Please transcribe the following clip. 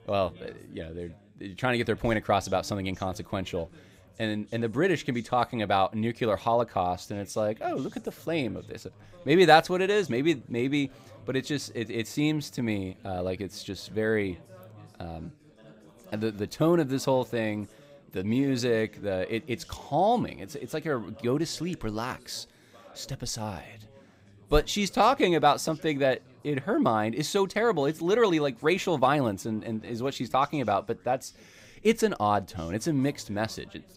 well, you know, they're, they're trying to get their point across about something inconsequential. And, and the British can be talking about nuclear holocaust, and it's like, oh, look at the flame of this. Maybe that's what it is. Maybe, maybe, but it's just, it, it seems to me uh, like it's just very. Um, the The tone of this whole thing, the music, the it, it's calming. It's it's like a go to sleep, relax, step aside. But she's talking about something that, in her mind, is so terrible. It's literally like racial violence, and, and is what she's talking about. But that's, it's an odd tone. It's a mixed message. It's,